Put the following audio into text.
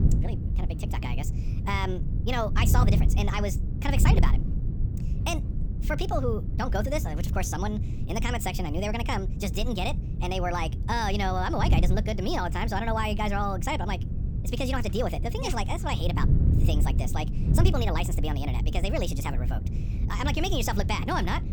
really kind of big TikTok guy, I guess. Um, you know, I saw the difference and I was kind of excited about it. And for people who don't go through this, which of course someone in the comment section, I knew they were going to come, just didn't get it. And they were like, oh, you know, well, I'm a white guy. It doesn't look good to me all the time. So I don't know why you guys are all excited. But I'm like, it's because you don't have to deal with it. The thing yeah. is, like, that's what I hate about things like this. Like, some people need a license to be on the internet because they really should just have it revoked i'm like you're making yourself look bad no i'm not